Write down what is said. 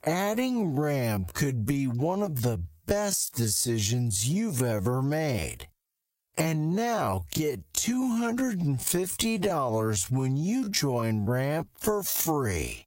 adding RAMP could be one of the best decisions you've ever made. And now get $250 when you join RAMP for free.